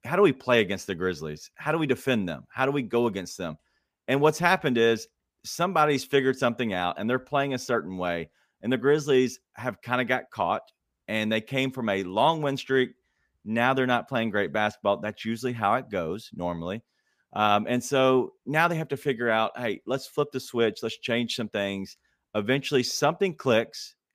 how do we play against the grizzlies how do we defend them how do we go against them and what's happened is somebody's figured something out and they're playing a certain way and the grizzlies have kind of got caught and they came from a long win streak now they're not playing great basketball that's usually how it goes normally um, and so now they have to figure out. Hey, let's flip the switch. Let's change some things. Eventually, something clicks,